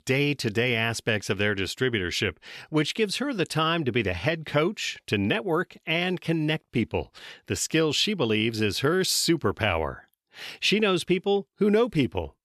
day to day aspects of their distributorship, which gives her the time to be the head coach, to network, and connect people, the skill she believes is her superpower. She knows people who know people,